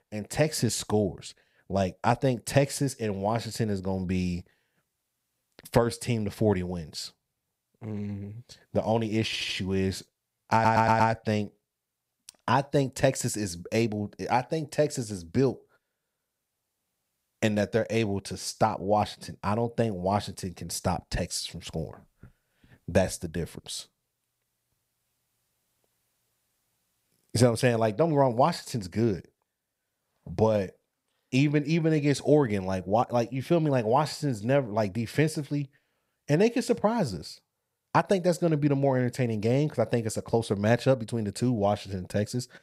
and Texas scores like i think texas and washington is going to be first team to 40 wins mm-hmm. the only issue is i think i think texas is able i think texas is built and that they're able to stop washington i don't think washington can stop texas from scoring that's the difference you know what i'm saying like don't be wrong washington's good but even even against Oregon like like you feel me like Washington's never like defensively and they can surprise us. I think that's going to be the more entertaining game cuz I think it's a closer matchup between the two, Washington and Texas. Yeah.